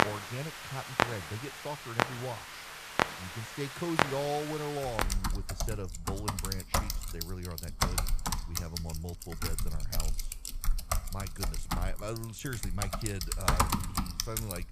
organic cotton thread they get softer in every wash you can stay cozy all winter long with a set of Bowling Branch sheets. They really are that good. We have them on multiple beds in our house. My goodness, my uh, seriously, my kid, uh, he's suddenly